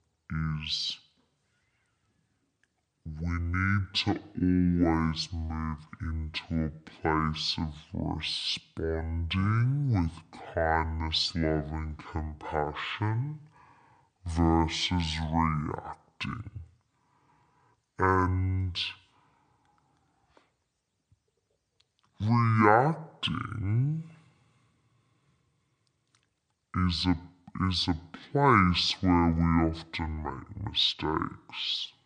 Is we need to always move into a place of responding with kindness, love, and compassion versus reacting. And reacting is a is a place where we often make mistakes.